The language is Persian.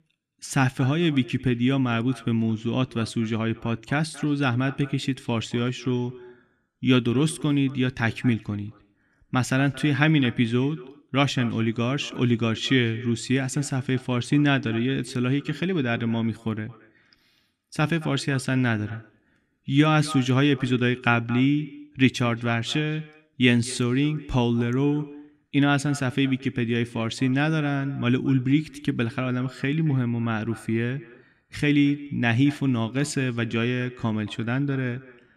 صفحه های ویکیپدیا مربوط به موضوعات و سوژه های پادکست رو زحمت بکشید فارسی رو یا درست کنید یا تکمیل کنید مثلا توی همین اپیزود راشن اولیگارش اولیگارشی روسیه اصلا صفحه فارسی نداره یه اصطلاحی که خیلی به درد ما میخوره صفحه فارسی اصلا نداره یا از سوژه های اپیزودهای قبلی ریچارد ورشه ینسورینگ پاول رو، اینا اصلا صفحه ویکی‌پدیا فارسی ندارن مال اولبریکت که بالاخره آدم خیلی مهم و معروفیه خیلی نحیف و ناقصه و جای کامل شدن داره